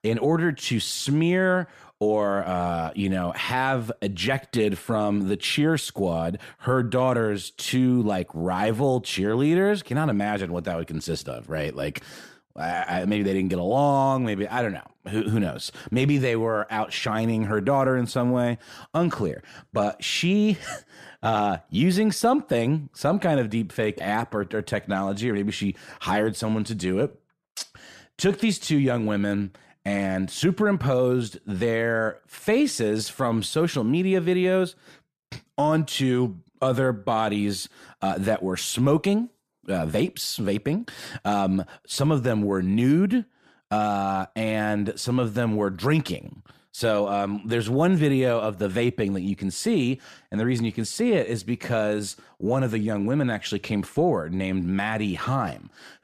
in order to smear or, uh, you know, have ejected from the cheer squad her daughter's two, like, rival cheerleaders. Cannot imagine what that would consist of, right? Like... I, I, maybe they didn't get along. Maybe, I don't know. Who, who knows? Maybe they were outshining her daughter in some way. Unclear. But she, uh, using something, some kind of deep fake app or, or technology, or maybe she hired someone to do it, took these two young women and superimposed their faces from social media videos onto other bodies uh, that were smoking. Uh, vapes, vaping. Um, some of them were nude uh, and some of them were drinking. So um, there's one video of the vaping that you can see. And the reason you can see it is because one of the young women actually came forward named Maddie Heim,